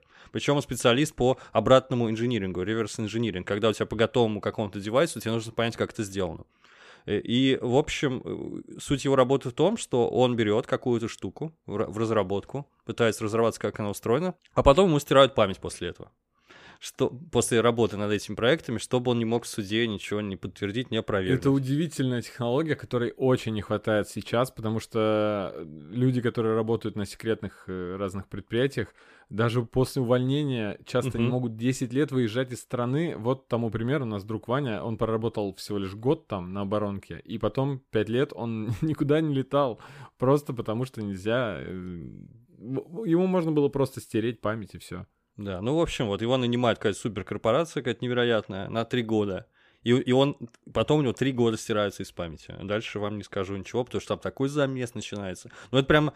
Причем он специалист по обратному инжинирингу, реверс инжиниринг. Когда у тебя по готовому какому-то девайсу, тебе нужно понять, как это сделано. И, в общем, суть его работы в том, что он берет какую-то штуку в разработку, пытается разорваться, как она устроена, а потом ему стирают память после этого что после работы над этими проектами, чтобы он не мог в суде ничего не подтвердить, не опровергнуть. Это удивительная технология, которой очень не хватает сейчас, потому что люди, которые работают на секретных разных предприятиях, даже после увольнения часто uh-huh. не могут 10 лет выезжать из страны. Вот тому примеру у нас друг Ваня, он поработал всего лишь год там на оборонке, и потом 5 лет он никуда не летал, просто потому что нельзя... Ему можно было просто стереть память и все. Да, ну в общем, вот его нанимает какая-то суперкорпорация, какая-то невероятная, на три года. И, и он, потом у него три года стирается из памяти. Дальше вам не скажу ничего, потому что там такой замес начинается. Ну это прям